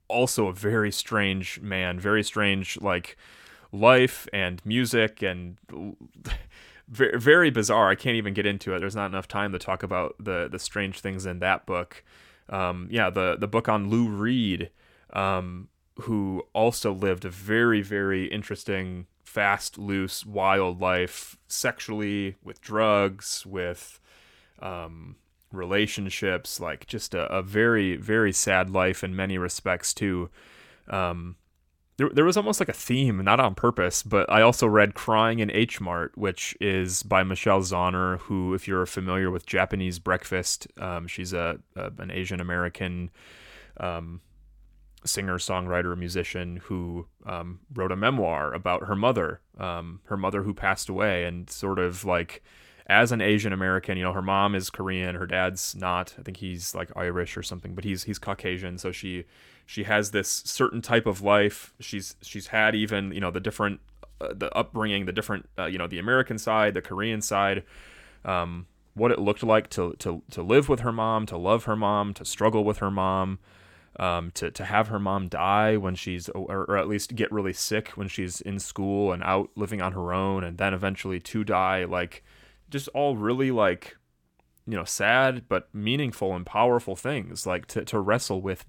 also a very strange man very strange like life and music and l- very bizarre i can't even get into it there's not enough time to talk about the the strange things in that book um yeah the the book on lou reed um who also lived a very very interesting fast loose wild life sexually with drugs with um relationships like just a, a very very sad life in many respects too um there, there was almost like a theme not on purpose but i also read crying in h mart which is by michelle zahner who if you're familiar with japanese breakfast um, she's a, a an asian american um singer songwriter musician who um, wrote a memoir about her mother um, her mother who passed away and sort of like as an Asian American, you know her mom is Korean. Her dad's not. I think he's like Irish or something, but he's he's Caucasian. So she she has this certain type of life. She's she's had even you know the different uh, the upbringing, the different uh, you know the American side, the Korean side, um, what it looked like to, to to live with her mom, to love her mom, to struggle with her mom, um, to to have her mom die when she's or at least get really sick when she's in school and out living on her own, and then eventually to die like. Just all really like, you know, sad but meaningful and powerful things. Like to, to wrestle with